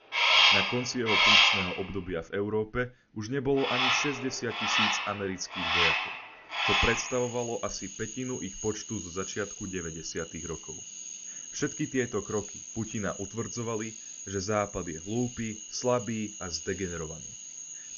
Na konci jeho funkčného obdobia v Európe už nebolo ani 60 tisíc amerických vojakov, čo predstavovalo asi petinu ich počtu z začiatku 90. rokov. Všetky tieto kroky Putina utvrdzovali, že Západ je hlúpy, slabý a zdegenerovaný.